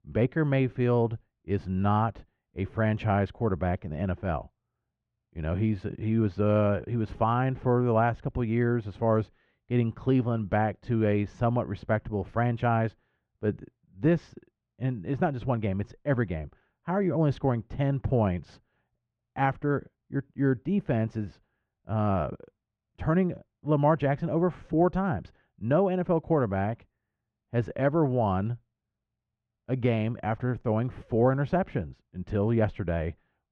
Baker Mayfield is not a franchise quarterback in the NFL. You know he's he was uh, he was fine for the last couple of years as far as getting Cleveland back to a somewhat respectable franchise. But this, and it's not just one game; it's every game. How are you only scoring ten points after? Your, your defense is uh, turning Lamar Jackson over four times. No NFL quarterback has ever won a game after throwing four interceptions until yesterday